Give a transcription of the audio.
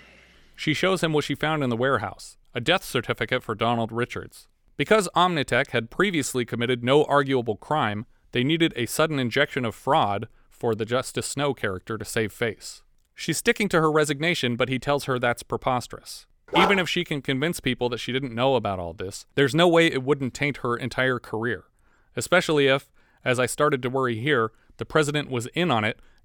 she shows him what she found in the warehouse a death certificate for donald richards because omnitech had previously committed no arguable crime they needed a sudden injection of fraud. For the Justice Snow character to save face. She's sticking to her resignation, but he tells her that's preposterous. Even if she can convince people that she didn't know about all this, there's no way it wouldn't taint her entire career. Especially if, as I started to worry here, the president was in on it